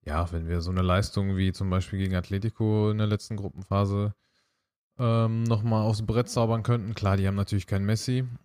ja, wenn wir so eine Leistung wie zum Beispiel gegen Atletico in der letzten Gruppenphase ähm, nochmal aufs Brett zaubern könnten, klar, die haben natürlich kein Messi